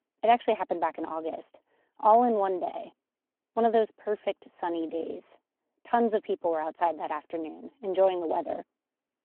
It actually happened back in August, all in one day, one of those perfect sunny days. Tons of people were outside that afternoon, enjoying the weather.